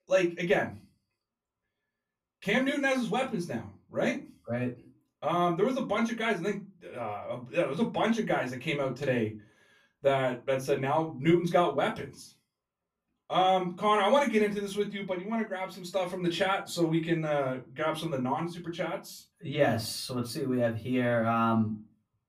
like again cam newton has his weapons now right right um there was a bunch of guys i think uh, yeah there was a bunch of guys that came out today that that said now newton's got weapons um connor i want to get into this with you but you want to grab some stuff from the chat so we can uh grab some of the non-super chats yes so let's see what we have here um